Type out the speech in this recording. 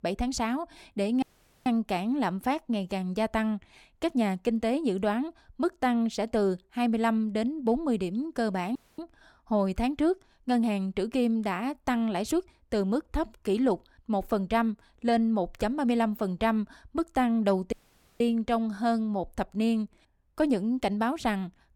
7 tháng 6 để ngăn cản lạm phát ngày càng gia tăng. Các nhà kinh tế dự đoán mức tăng sẽ từ 25 đến 40 điểm cơ bản. Hồi tháng trước, Ngân hàng Trữ kim đã tăng lãi suất từ mức thấp kỷ lục 1% lên 1.35%, mức tăng đầu tiên trong hơn một thập niên có những cảnh báo rằng